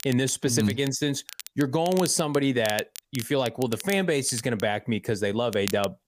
in this specific mm-hmm. instance, you're going with somebody that you feel like, well, the fan base is going to back me because they love A dub.